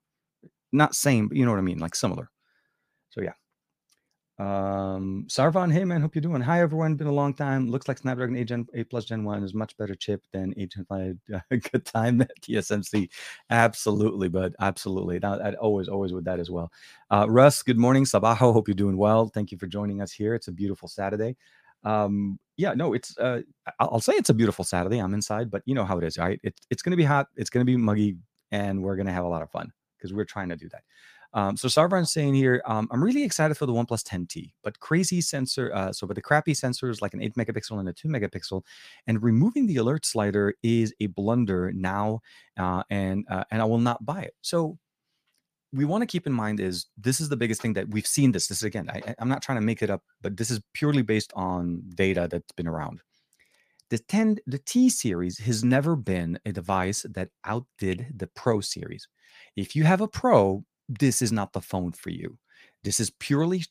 Not same, but you know what I mean? Like similar um sarvan hey man hope you're doing hi everyone been a long time looks like snapdragon agent a plus gen one is much better chip than agent 5 uh, good time at tsmc absolutely but absolutely I always always with that as well uh russ good morning sabaho hope you're doing well thank you for joining us here it's a beautiful saturday um yeah no it's uh i'll say it's a beautiful saturday i'm inside but you know how it is all right it, it's going to be hot it's going to be muggy and we're going to have a lot of fun because we're trying to do that um, so Sarvans saying here, um, I'm really excited for the OnePlus Plus 10T, but crazy sensor. Uh, so, but the crappy sensors like an 8 megapixel and a 2 megapixel, and removing the alert slider is a blunder now, uh, and uh, and I will not buy it. So, we want to keep in mind is this is the biggest thing that we've seen. This this is again, I, I'm not trying to make it up, but this is purely based on data that's been around. The 10 the T series has never been a device that outdid the Pro series. If you have a Pro this is not the phone for you this is purely